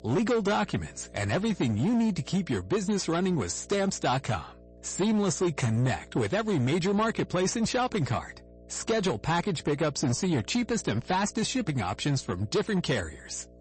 legal documents, and everything you need to keep your business running with Stamps.com seamlessly connect with every major marketplace and shopping cart. Schedule package pickups and see your cheapest and fastest shipping options from different carriers.